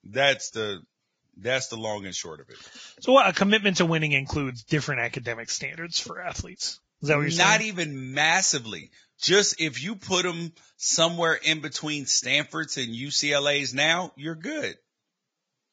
the that's the long and short of it. So, what, a commitment to winning includes different academic standards for athletes. Is that what you're not saying? Not even massively. Just if you put them somewhere in between Stanford's and UCLA's, now you're good.